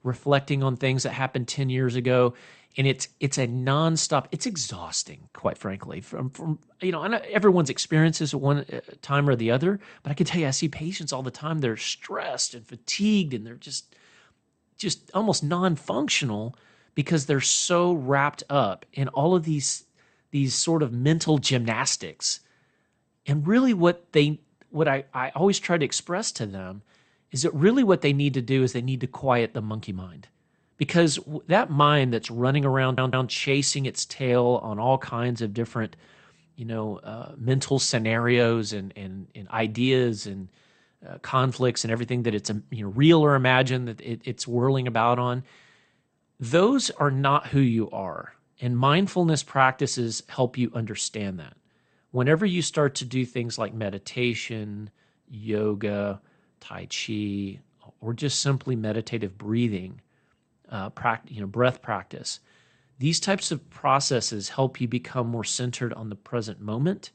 reflecting on things that happened ten years ago. And it's it's a nonstop, it's exhausting, quite frankly, from, from you know, everyone's experiences at one time or the other, but I can tell you I see patients all the time, they're stressed and fatigued and they're just just almost non-functional because they're so wrapped up in all of these these sort of mental gymnastics. And really what they what I, I always try to express to them is that really what they need to do is they need to quiet the monkey mind. Because that mind that's running around chasing its tail on all kinds of different, you know, uh, mental scenarios and, and, and ideas and uh, conflicts and everything that it's you know, real or imagined that it, it's whirling about on, those are not who you are. And mindfulness practices help you understand that. Whenever you start to do things like meditation, yoga, tai chi, or just simply meditative breathing. Uh, practice, you know, Breath practice. These types of processes help you become more centered on the present moment.